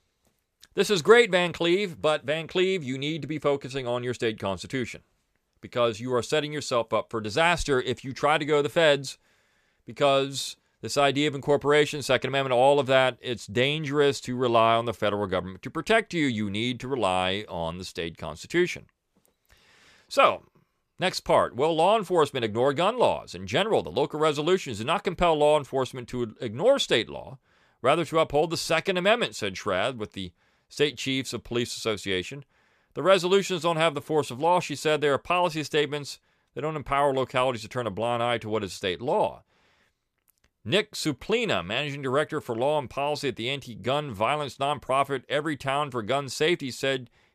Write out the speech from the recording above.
this is great, Van Cleve, but Van Cleve, you need to be focusing on your state constitution. Because you are setting yourself up for disaster if you try to go to the feds. Because this idea of incorporation, Second Amendment, all of that, it's dangerous to rely on the federal government to protect you. You need to rely on the state constitution. So, next part. Will law enforcement ignore gun laws? In general, the local resolutions do not compel law enforcement to ignore state law, rather, to uphold the Second Amendment, said Shradd with the state chiefs of police association. The resolutions don't have the force of law, she said. They are policy statements that don't empower localities to turn a blind eye to what is state law. Nick Suplina, managing director for law and policy at the anti gun violence nonprofit Every Town for Gun Safety, said